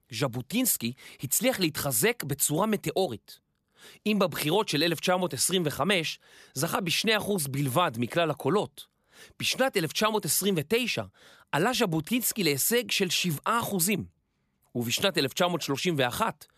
ז'בוטינסקי הצליח להתחזק בצורה מטאורית. אם בבחירות של 1925 זכה בשני אחוז בלבד מכלל הקולות, בשנת 1929 עלה ז'בוטינסקי להישג של 7% ובשנת 1931,